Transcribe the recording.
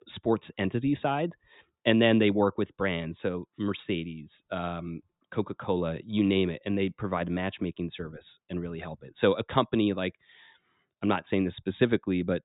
sports entity side and then they work with brands so mercedes um, Coca Cola, you name it, and they provide a matchmaking service and really help it. So a company like, I'm not saying this specifically, but